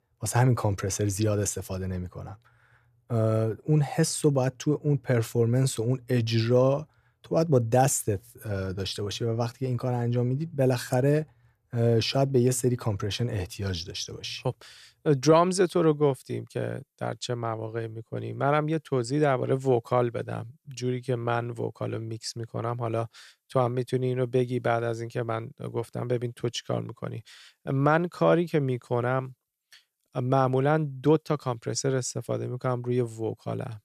واسه همین کامپرسر زیاد استفاده نمی کنم اون حس و باید تو اون پرفورمنس و اون اجرا تو باید با دستت داشته باشی و وقتی که این کار انجام میدی بالاخره شاید به یه سری کامپرشن احتیاج داشته باشی خب درامز تو رو گفتیم که در چه مواقعی میکنی منم یه توضیح درباره وکال بدم جوری که من وکال رو میکس میکنم حالا تو هم میتونی اینو بگی بعد از اینکه من گفتم ببین تو چی کار میکنی من کاری که میکنم معمولا دو تا کامپرسر استفاده میکنم روی وکالم